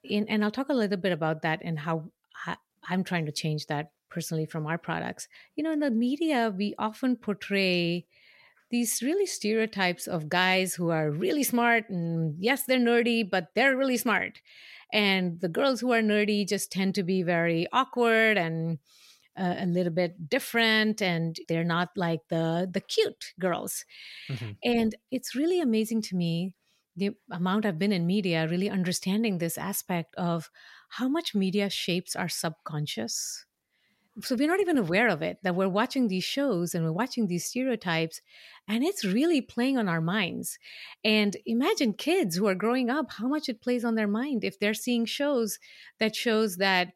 in and i'll talk a little bit about that and how, how i'm trying to change that personally from our products you know in the media we often portray these really stereotypes of guys who are really smart and yes they're nerdy but they're really smart and the girls who are nerdy just tend to be very awkward and a little bit different and they're not like the the cute girls mm-hmm. and it's really amazing to me the amount i've been in media really understanding this aspect of how much media shapes our subconscious so we're not even aware of it that we're watching these shows and we're watching these stereotypes and it's really playing on our minds and imagine kids who are growing up how much it plays on their mind if they're seeing shows that shows that